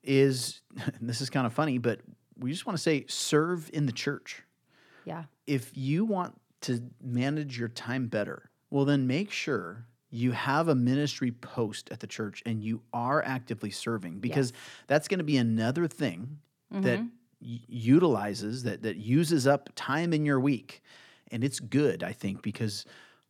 is, and this is kind of funny, but we just want to say serve in the church. Yeah. If you want to manage your time better, well, then make sure you have a ministry post at the church and you are actively serving because yes. that's going to be another thing mm-hmm. that utilizes, that, that uses up time in your week. And it's good, I think, because